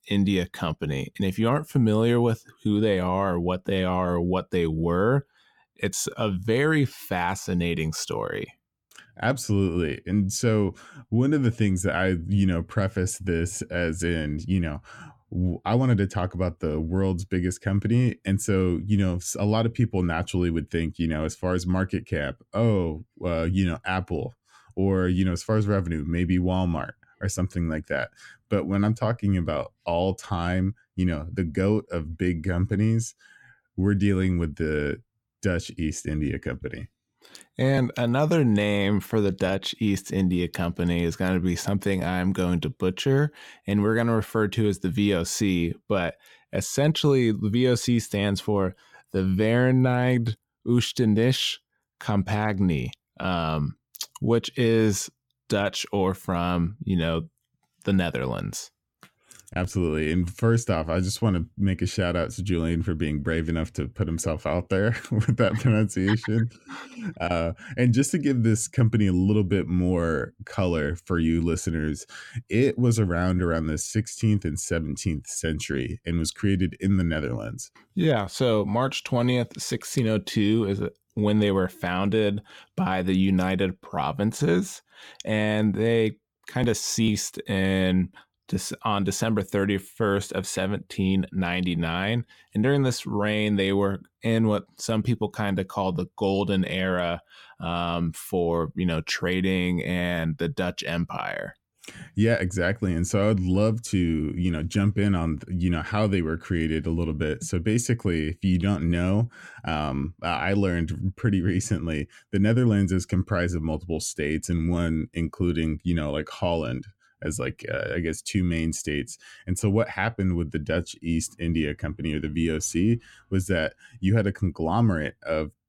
india company and if you aren't familiar with who they are or what they are or what they were it's a very fascinating story absolutely and so one of the things that i you know preface this as in you know I wanted to talk about the world's biggest company. And so, you know, a lot of people naturally would think, you know, as far as market cap, oh, uh, you know, Apple, or, you know, as far as revenue, maybe Walmart or something like that. But when I'm talking about all time, you know, the goat of big companies, we're dealing with the Dutch East India Company. And another name for the Dutch East India Company is going to be something I'm going to butcher, and we're going to refer to it as the VOC. But essentially, the VOC stands for the Verenigde Oostindische Compagnie, um, which is Dutch or from you know the Netherlands absolutely and first off i just want to make a shout out to julian for being brave enough to put himself out there with that pronunciation uh, and just to give this company a little bit more color for you listeners it was around around the 16th and 17th century and was created in the netherlands yeah so march 20th 1602 is when they were founded by the united provinces and they kind of ceased in on December 31st of 1799 and during this reign they were in what some people kind of call the golden era um, for you know trading and the Dutch Empire. Yeah, exactly. And so I would love to you know jump in on you know how they were created a little bit. So basically if you don't know, um, I learned pretty recently the Netherlands is comprised of multiple states and one including you know like Holland as like uh, i guess two main states and so what happened with the dutch east india company or the voc was that you had a conglomerate of